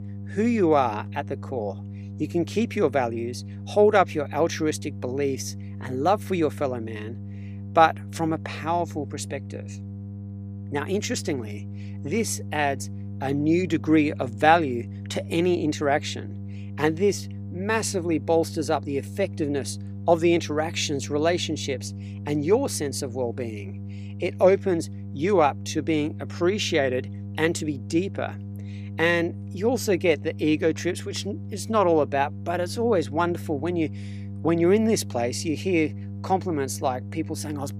who you are at the core, you can keep your values, hold up your altruistic beliefs and love for your fellow man but from a powerful perspective now interestingly this adds a new degree of value to any interaction and this massively bolsters up the effectiveness of the interactions relationships and your sense of well-being it opens you up to being appreciated and to be deeper and you also get the ego trips which it's not all about but it's always wonderful when you when you're in this place you hear Compliments like people saying, I was